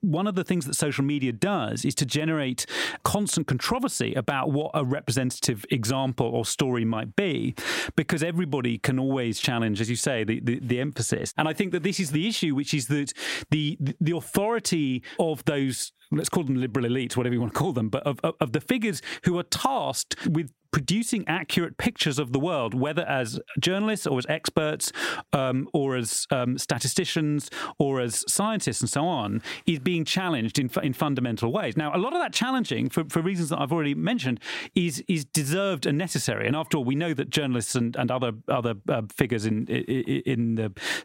one of the things that social media does is to generate constant controversy about what a representative example or story might be, because everybody can always challenge, as you say, the, the, the emphasis. And I think. That this is the issue, which is that the, the authority of those, let's call them liberal elites, whatever you want to call them, but of, of, of the figures who are tasked with producing accurate pictures of the world, whether as journalists or as experts um, or as um, statisticians or as scientists and so on, is being challenged in, in fundamental ways. now, a lot of that challenging, for, for reasons that i've already mentioned, is, is deserved and necessary. and after all, we know that journalists and, and other other uh, figures in, in the